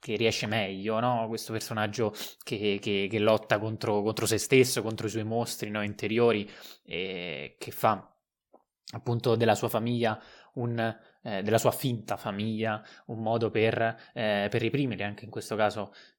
che riesce meglio, no? questo personaggio che, che, che lotta contro, contro se stesso, contro i suoi mostri no? interiori, e che fa appunto della sua famiglia, un, eh, della sua finta famiglia, un modo per, eh, per riprimere anche in questo caso